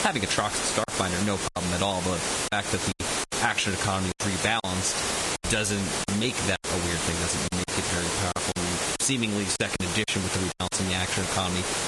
having a Trox Starfinder, no problem at all. The fact that the action economy was rebalanced doesn't make that a weird thing; doesn't make it very powerful. And seemingly second edition, with the rebalancing the action economy,